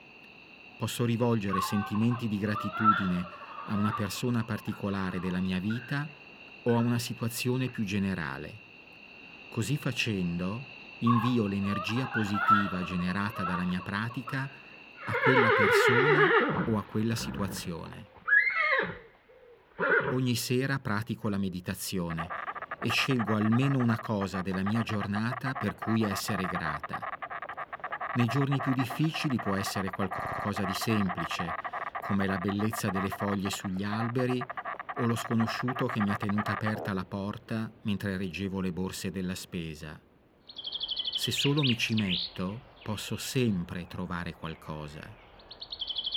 Posso rivolgere sentimenti di gratitudine a una persona particolare della mia vita o a una situazione più generale. Così facendo, invio l'energia positiva generata dalla mia pratica a quella persona o a quella situazione. Ogni sera pratico la meditazione e scelgo almeno una cosa della mia giornata per cui essere grata nei giorni più difficili può essere qualcosa di semplice come la bellezza delle foglie sugli alberi o lo sconosciuto che mi ha tenuta aperta la porta mentre reggevo le borse della spesa se solo mi ci metto posso sempre trovare qualcosa